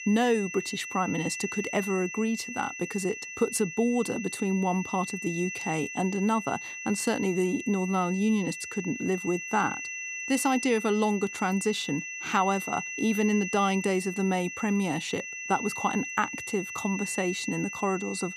no British Prime Minister could ever agree to that because it puts a border between one part of the UK and another. And certainly the Northern Ireland Unionists couldn't live with that. This idea of a longer transition, however, even in the dying days of the May premiership, that was quite an active conversation in the corridors of